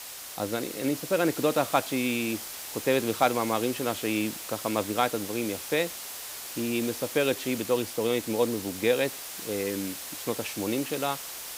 אז אני, אני אספר אנקדוטה אחת שהיא כותבת באחד מאמרים שלה, שהיא ככה מעבירה את הדברים יפה. היא מספרת שהיא בתור היסטוריונית מאוד מבוגרת, בשנות ה-80 שלה,